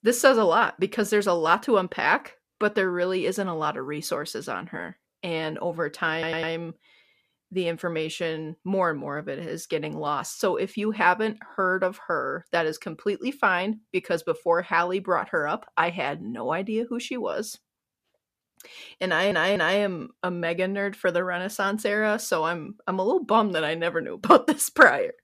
this says a lot because there's a lot to unpack, but there really isn't a lot of resources on her. And over time the information, more and more of it, is getting lost. So if you haven't heard of her, that is completely fine because before Hallie brought her up, I had no idea who she was. And I am a mega nerd for the Renaissance era, so I'm I'm a little bummed that I never knew about this prior.